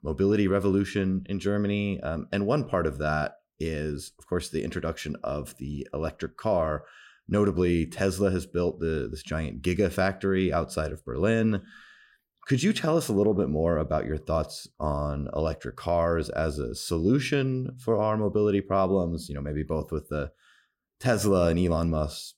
mobility revolution in germany um, and one part of that is of course the introduction of the electric car notably tesla has built the, this giant giga factory outside of berlin could you tell us a little bit more about your thoughts on electric cars as a solution for our mobility problems you know maybe both with the Tesla and Elon Musk